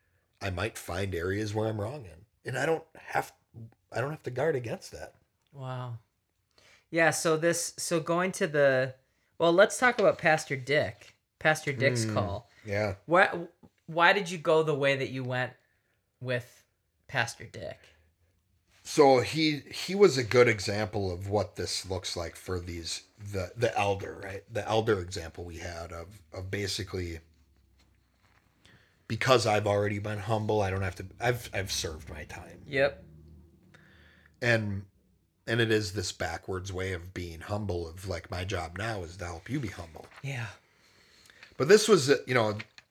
I might find areas where I'm wrong in. And I don't have I don't have to guard against that. Wow yeah so this so going to the well let's talk about pastor dick pastor dick's mm, call yeah why, why did you go the way that you went with pastor dick so he he was a good example of what this looks like for these the the elder right the elder example we had of of basically because i've already been humble i don't have to i've i've served my time yep and and it is this backwards way of being humble of like my job now is to help you be humble. Yeah. But this was you know